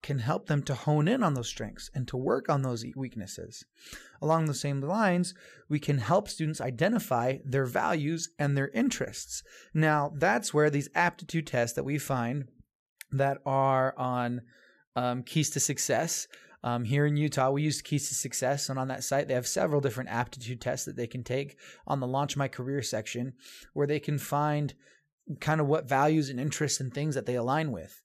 can help them to hone in on those strengths and to work on those weaknesses. Along the same lines, we can help students identify their values and their interests. Now, that's where these aptitude tests that we find that are on um, Keys to Success. Um, here in Utah, we use Keys to Success. And on that site, they have several different aptitude tests that they can take on the Launch My Career section where they can find kind of what values and interests and things that they align with.